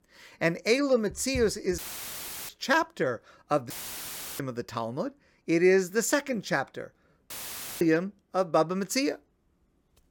And Eilumits is first chapter of this volume of the Talmud, it is the second chapter volume of Baba Matsiya.